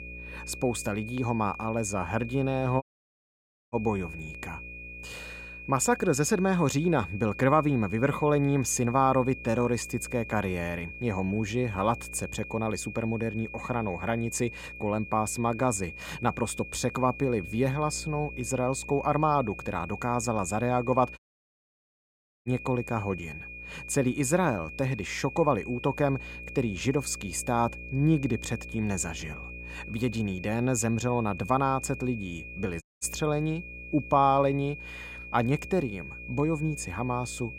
Spousta lidí ho má ale za hrdiného vzdorného bojovníka. Masakr ze 7. října byl krvavým vyvrcholením Sinvárovi teroristické kariéry. Jeho muži hladce překonali supermoderní ochranou hranici kolem pásma Gazy. Naprosto překvapili věhlasnou izraelskou armádu, která dokázala zareagovat několika hodin. Celý Izrael tehdy šokovali útokem, který židovský stát nikdy předtím nezažil. V jediný den zemřelo na 12 lidí, byli zastřeleni Upáleni a některým bojovníci Hamásu